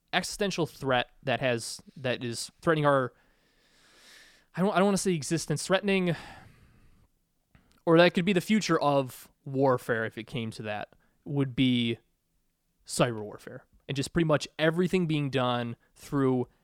existential threat that has that is threatening our i don't i don't want to say existence threatening or that could be the future of warfare if it came to that would be cyber warfare and just pretty much everything being done through